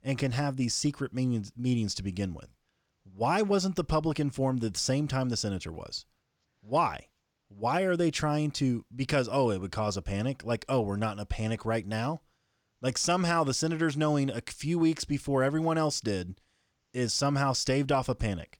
and can have these secret meetings, meetings to begin with why wasn't the public informed at the same time the senator was why why are they trying to because oh it would cause a panic like oh we're not in a panic right now like somehow the senators knowing a few weeks before everyone else did is somehow staved off a panic.